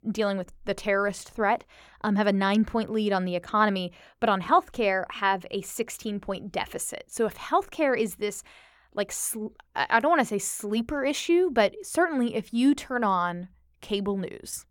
dealing with the terrorist threat. Um, have a nine point lead on the economy, but on health care have a sixteen point deficit. So if healthcare care is this, like sl- I don't want to say sleeper issue, but certainly if you turn on cable news,